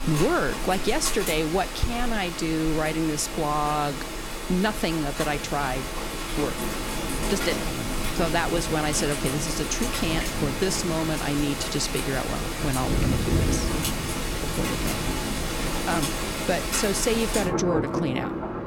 work, like yesterday, what can I do writing this blog? Nothing that, that I tried worked, just didn't. So that was when I said, okay, this is a true can't for this moment. I need to just figure out, well, when I'm going to do this before the deadline. Um, but so say you've got a drawer to clean out.